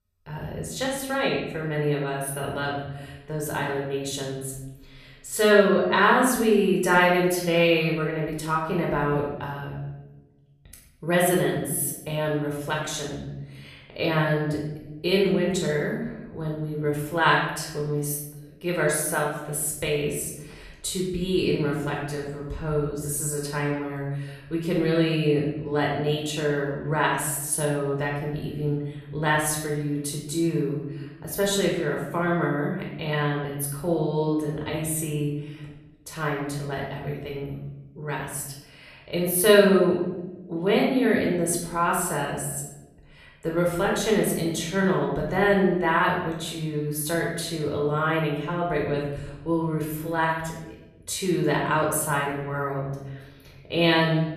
uh, is just right for many of us that love those island nations. So as we dive in today, we're going to be talking about. Uh, Resonance and reflection. And in winter, when we reflect, when we give ourselves the space to be in reflective repose, this is a time where we can really let nature rest. So that can be even less for you to do, especially if you're a farmer and it's cold and icy, time to let everything rest. And so when you're in this process, the reflection is internal, but then that which you start to align and calibrate with will reflect to the outside world. And